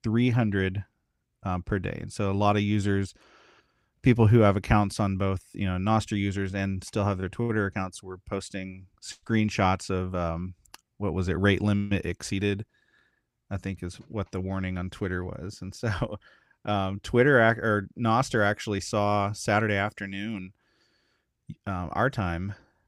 300 um, per day. And so, a lot of users, people who have accounts on both, you know, Nostr users and still have their Twitter accounts, were posting screenshots of um, what was it? Rate limit exceeded, I think is what the warning on Twitter was. And so, um, Twitter ac- or Nostr actually saw Saturday afternoon, uh, our time,